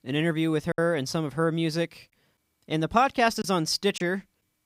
an interview with her and some of her music. And the podcast is on Stitcher.